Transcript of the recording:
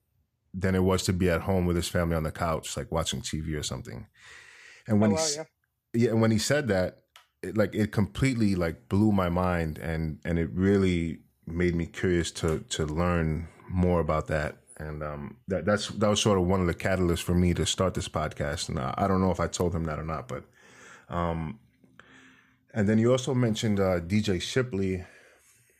than it was to be at home with his family on the couch, like watching T V or something. And when oh, he uh, Yeah, yeah and when he said that, it like it completely like blew my mind and and it really Made me curious to to learn more about that, and um, that that's that was sort of one of the catalysts for me to start this podcast. And I, I don't know if I told him that or not, but um, and then you also mentioned uh, DJ Shipley. Uh,